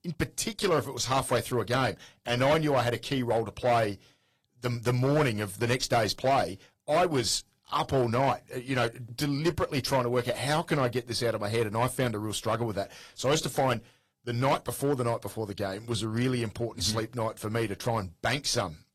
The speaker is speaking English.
in particular if it was halfway through a game, and I knew I had a key role to play the morning of the next day's play i was up all night you know deliberately trying to work out how can i get this out of my head and i found a real struggle with that so i used to find the night before the night before the game was a really important mm-hmm. sleep night for me to try and bank some